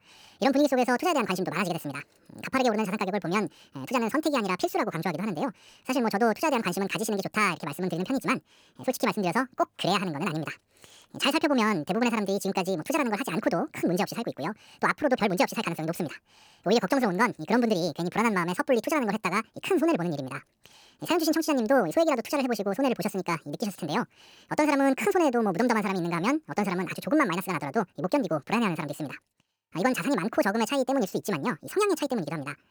이런 분위기 속에서 투자에 대한 관심도 많아지게 됐습니다. 가파르게 오르는 자산 가격을 보면 투자는 선택이 아니라 필수라고 강조하기도 하는데요. 사실 뭐 저도 투자에 대한 관심은 가지시는 게 좋다 이렇게 말씀은 드리는 편이지만 솔직히 말씀드려서 꼭 그래야 하는 것은 아닙니다. 잘 살펴보면 대부분의 사람들이 지금까지 투자라는 걸 하지 않고도 큰 문제 없이 살고 있고요. 또 앞으로도 별 문제 없이 살 가능성이 높습니다. 오히려 걱정스러운 건 그런 분들이 괜히 불안한 마음에 섣불리 투자라는 걸 했다가 큰 손해를 보는 일입니다. 사연 주신 청취자님도 소액이라도 투자를 해보시고 손해를 보셨으니까 느끼셨을 텐데요. 어떤 사람은 큰 손해에도 뭐 무덤덤한 사람이 있는가 하면 어떤 사람은 아주 조금만 마이너스가 나더라도 못 견디고 불안해하는 사람도 있습니다. 이건 자산이 많고 저금의 차이 때문일 수 있지만요. 성향의 차이 때문이기도 합니다.